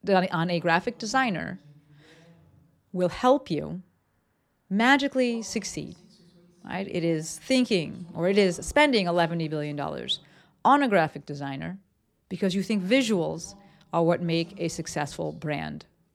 on a graphic designer will help you magically succeed right it is thinking or it is spending $110 billion on a graphic designer because you think visuals are what make a successful brand